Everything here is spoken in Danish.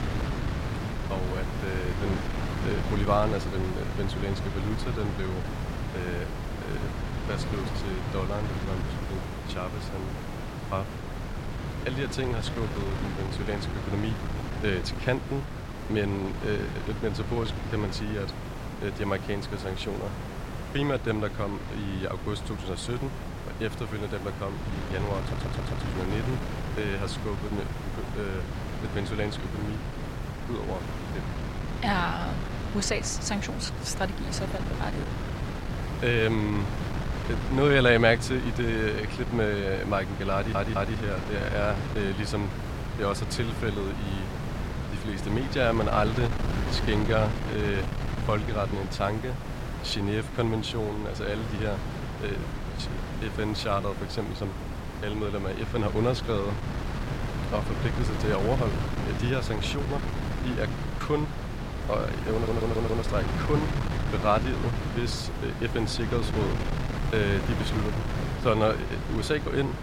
og at øh, den øh, bolivar, altså den venezuelanske valuta, den blev øh, øh, fastlåst til dollaren, hvilket var en beslutning, Chavez han træffede. Alle de her ting har skubbet den venezuelanske økonomi, til kanten, men øh, lidt mere mensoporisk kan man sige, at øh, de amerikanske sanktioner, primært dem, der kom i august 2017, og efterfølgende dem, der kom i januar 2019, øh, har skubbet den, ø- øh, den venezuelanske økonomi ud over klippen. Er USA's sanktionsstrategi i så fald berettiget? Øhm, noget, jeg lagde mærke til i det klip med Mike Gallagher her, det er øh, ligesom, det også er tilfældet i de fleste medier er, at man aldrig skænker øh, folkeretten en tanke. Genève-konventionen, altså alle de her øh, FN-charteret, for eksempel, som alle medlemmer af FN har underskrevet og forpligtet sig til at overholde. De her sanktioner de er kun, og jeg understreger kun, berettiget, hvis øh, fn sikkerhedsråd øh, de beslutter dem. Så når USA går ind